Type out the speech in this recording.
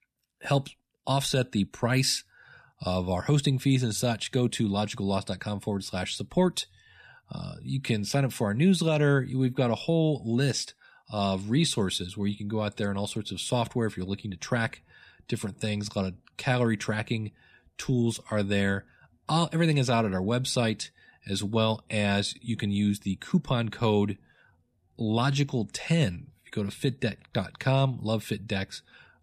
help offset the price of our hosting fees and such go to logicalloss.com forward slash support uh, you can sign up for our newsletter we've got a whole list of resources where you can go out there and all sorts of software if you're looking to track different things a lot of calorie tracking tools are there all, everything is out at our website as well as you can use the coupon code logical 10 if you go to fitdeck.com love Fit Decks.